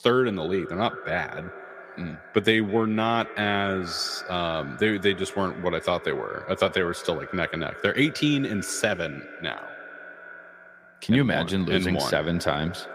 third in the league. They're not bad. Mm. But they were not as um, they, they just weren't what I thought they were. I thought they were still like neck and neck. They're 18 and seven now. Can and you imagine one. losing seven times?